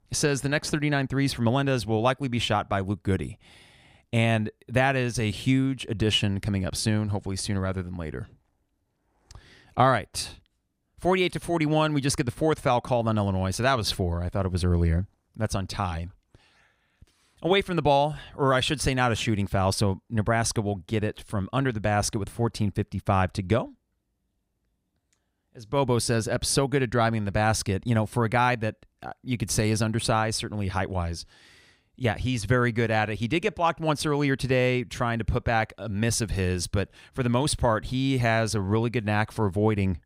says the next 39 threes for Melendez will likely be shot by Luke Goody. And that is a huge addition coming up soon, hopefully sooner rather than later. All right, 48 to 41. We just get the fourth foul called on Illinois. So that was four. I thought it was earlier. That's on tie. Away from the ball, or I should say, not a shooting foul. So, Nebraska will get it from under the basket with 14.55 to go. As Bobo says, Epps, so good at driving the basket. You know, for a guy that you could say is undersized, certainly height wise, yeah, he's very good at it. He did get blocked once earlier today, trying to put back a miss of his, but for the most part, he has a really good knack for avoiding